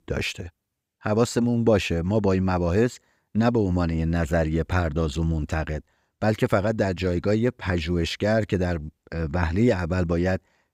داشته حواسمون باشه ما با این مباحث نه به عنوان نظریه پرداز و منتقد بلکه فقط در جایگاه پژوهشگر که در وهله اول باید